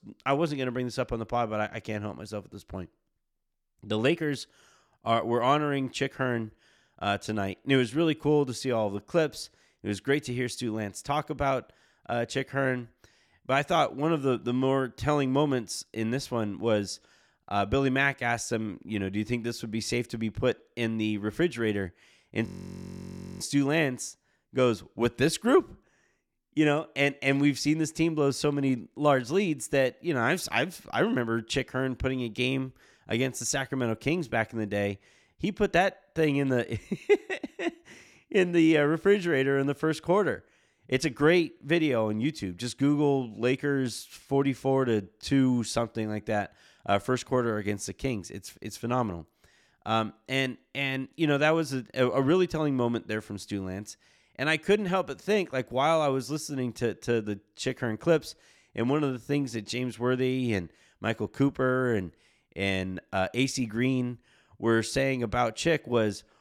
I wasn't gonna bring this up on the pod, but I, I can't help myself at this point. The Lakers are were honoring Chick Hearn uh, tonight, and it was really cool to see all the clips. It was great to hear Stu Lance talk about uh, Chick Hearn. But I thought one of the the more telling moments in this one was. Uh, Billy Mack asks him, "You know, do you think this would be safe to be put in the refrigerator?" And Stu Lance goes, "With this group, you know, and and we've seen this team blow so many large leads that you know, i I've, I've I remember Chick Hearn putting a game against the Sacramento Kings back in the day. He put that thing in the in the refrigerator in the first quarter." It's a great video on YouTube. Just Google Lakers 44 to 2, something like that, uh, first quarter against the Kings. It's, it's phenomenal. Um, and, and, you know, that was a, a really telling moment there from Stu Lance. And I couldn't help but think, like, while I was listening to, to the Chick Hearn clips, and one of the things that James Worthy and Michael Cooper and AC and, uh, Green were saying about Chick was,